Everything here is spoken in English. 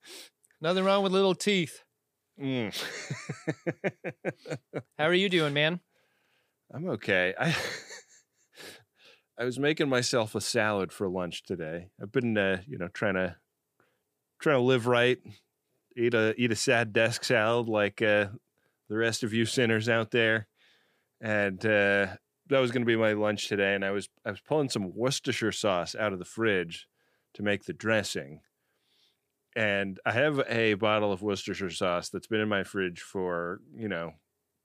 nothing wrong with little teeth mm. how are you doing man? I'm okay i I was making myself a salad for lunch today. I've been, uh, you know, trying to, trying to live right, eat a, eat a sad desk salad like uh, the rest of you sinners out there. And uh, that was going to be my lunch today. And I was, I was pulling some Worcestershire sauce out of the fridge to make the dressing. And I have a bottle of Worcestershire sauce that's been in my fridge for, you know,